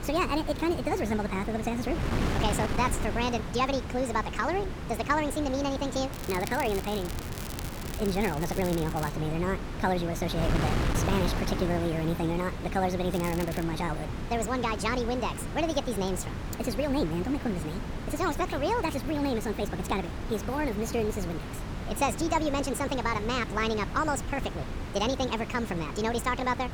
So yeah, and it, it kinda it does resemble the path of the Matanzas River. Okay, so that's for Brandon. Do you have any clues about the coloring? Does the coloring seem to mean anything to you? No, the coloring in the painting in general doesn't really mean a whole lot to me. They're not colors you would associate with the Spanish particularly or anything. They're not the colors of anything I remember from my childhood. There was one guy, Johnny Windex. Where did he get these names from? It's his real name, man. Don't make fun of his name. It's his No, Facebook is that for name. real? That's his real name. It's on Facebook. It's gotta be. He is born of Mr. and Mrs. Windex. It says GW mentioned something about a map lining up almost perfectly. Did anything ever come from that? Do you know what he's talking about there?